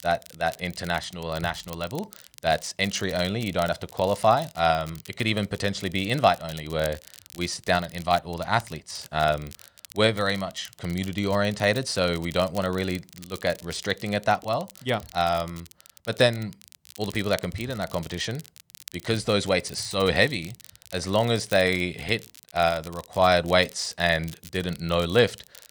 that, that international or national level that's entry only you don't have to qualify um, it could even potentially be invite only where we sit down and invite all the athletes um, we're very much community orientated so we don't want to really look at restricting it that well Yeah. Um, but then all the people that compete in that competition because those weights are so heavy as long as they hit uh, the required weights and didn't know lift